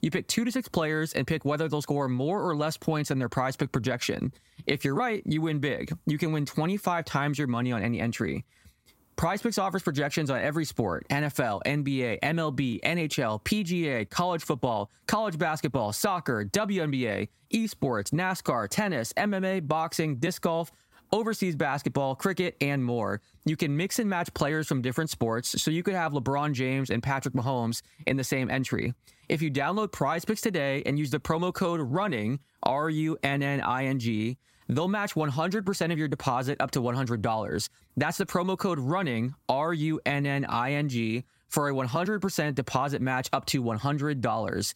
you pick two to six players and pick whether they'll score more or less points than their prize pick projection. If you're right, you win big. You can win 25 times your money on any entry. Prize Picks offers projections on every sport NFL, NBA, MLB, NHL, PGA, college football, college basketball, soccer, WNBA. Esports, NASCAR, Tennis, MMA, Boxing, Disc Golf, Overseas Basketball, Cricket, and more. You can mix and match players from different sports, so you could have LeBron James and Patrick Mahomes in the same entry. If you download PrizePix today and use the promo code RUNNING, R-U-N-N-I-N-G, they'll match 100% of your deposit up to $100. That's the promo code RUNNING, R-U-N-N-I-N-G, for a 100% deposit match up to $100.